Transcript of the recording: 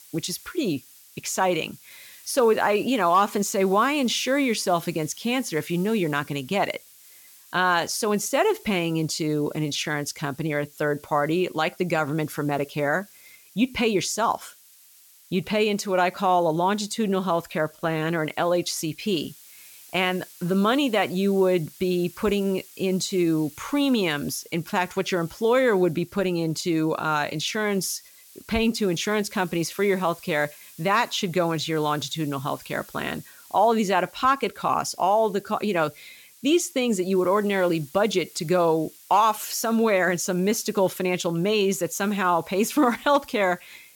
which is pretty exciting. So, I you know, often say, why insure yourself against cancer if you know you're not gonna get it? Uh, so, instead of paying into an insurance company or a third party like the government for Medicare, you'd pay yourself. You'd pay into what I call a longitudinal health care plan or an LHCP. And the money that you would be putting into premiums, in fact, what your employer would be putting into uh, insurance, paying to insurance companies for your healthcare, that should go into your longitudinal healthcare plan. All of these out-of-pocket costs, all the co- you know, these things that you would ordinarily budget to go off somewhere in some mystical financial maze that somehow pays for our healthcare,